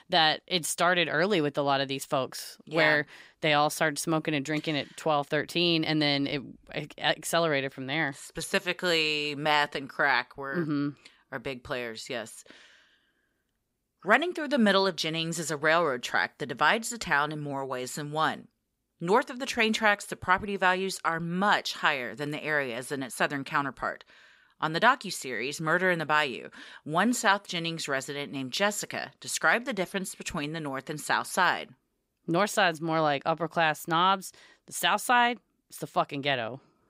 that it started early with a lot of these folks yeah. where they all started smoking and drinking at twelve, thirteen, and then it accelerated from there. Specifically, meth and crack were our mm-hmm. big players, yes. Running through the middle of Jennings is a railroad track that divides the town in more ways than one. North of the train tracks, the property values are much higher than the areas in its southern counterpart. On the docuseries, Murder in the Bayou, one South Jennings resident named Jessica described the difference between the north and south side. North side's more like upper class snobs. The south side, it's the fucking ghetto.